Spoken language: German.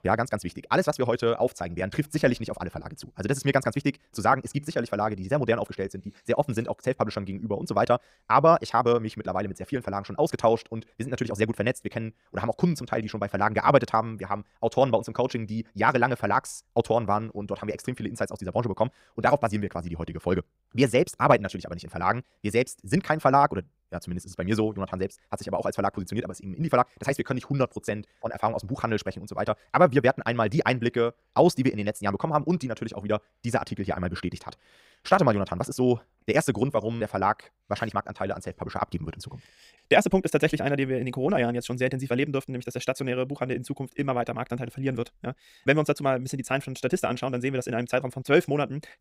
ja, ganz, ganz wichtig. Alles, was wir heute aufzeigen werden, trifft sicherlich nicht auf alle Verlage zu. Also das ist mir ganz, ganz wichtig zu sagen. Es gibt sicherlich Verlage, die sehr modern aufgestellt sind, die sehr offen sind, auch Self-Publishern gegenüber und so weiter. Aber ich habe mich mittlerweile mit sehr vielen Verlagen schon ausgetauscht und wir sind natürlich auch sehr gut vernetzt. Wir kennen oder haben auch Kunden zum Teil, die schon bei Verlagen gearbeitet haben. Wir haben Autoren bei uns im Coaching, die jahrelange Verlags. Autoren waren und dort haben wir extrem viele Insights aus dieser Branche bekommen. Und darauf basieren wir quasi die heutige Folge. Wir selbst arbeiten natürlich aber nicht in Verlagen. Wir selbst sind kein Verlag oder ja, zumindest ist es bei mir so. Jonathan selbst hat sich aber auch als Verlag positioniert, aber ist eben Indie-Verlag. Das heißt, wir können nicht 100% von Erfahrung aus dem Buchhandel sprechen und so weiter. Aber wir werten einmal die Einblicke aus, die wir in den letzten Jahren bekommen haben und die natürlich auch wieder dieser Artikel hier einmal bestätigt hat. Starte mal, Jonathan. Was ist so der erste Grund, warum der Verlag wahrscheinlich Marktanteile an Self-Publisher abgeben wird in Zukunft? Der erste Punkt ist tatsächlich einer, den wir in den Corona-Jahren jetzt schon sehr intensiv erleben dürften, nämlich dass der stationäre Buchhandel in Zukunft immer weiter Marktanteile verlieren wird. Ja. Wenn wir uns dazu mal ein bisschen die Zahlen von Statisten anschauen, dann sehen wir, dass in einem Zeitraum von zwölf Monaten